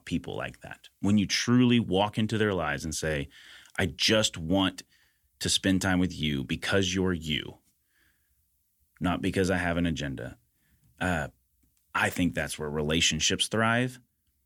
people like that when you truly walk into their lives and say i just want to spend time with you because you're you not because i have an agenda uh, i think that's where relationships thrive